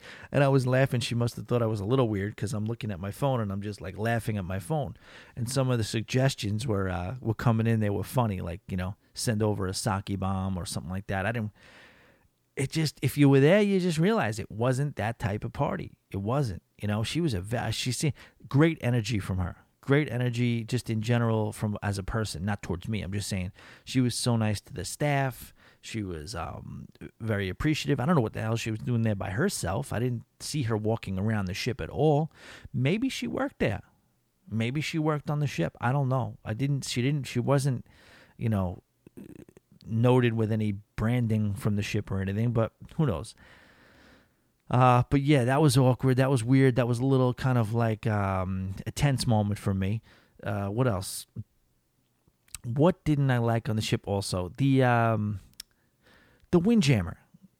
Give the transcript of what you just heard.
and i was laughing she must have thought i was a little weird because i'm looking at my phone and i'm just like laughing at my phone and some of the suggestions were uh were coming in they were funny like you know send over a sake bomb or something like that i didn't it just—if you were there, you just realize it wasn't that type of party. It wasn't, you know. She was a vast, she seen great energy from her, great energy just in general from as a person, not towards me. I'm just saying she was so nice to the staff. She was um, very appreciative. I don't know what the hell she was doing there by herself. I didn't see her walking around the ship at all. Maybe she worked there. Maybe she worked on the ship. I don't know. I didn't. She didn't. She wasn't, you know, noted with any branding from the ship or anything, but who knows. Uh but yeah, that was awkward. That was weird. That was a little kind of like um a tense moment for me. Uh what else? What didn't I like on the ship also? The um the windjammer.